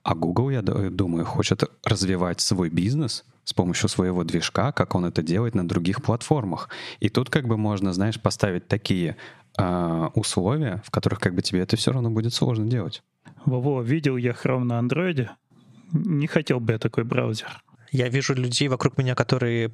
А Google, я думаю, хочет развивать свой бизнес с помощью своего движка, как он это делает на других платформах. И тут как бы можно, знаешь, поставить такие э, условия, в которых как бы тебе это все равно будет сложно делать. Во-во, видел я хром на андроиде, не хотел бы я такой браузер. Я вижу людей вокруг меня, которые